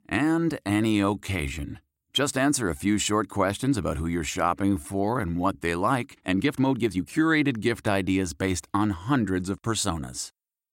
and any occasion. Just answer a few short questions about who you're shopping for and what they like, and Gift Mode gives you curated gift ideas based on hundreds of personas.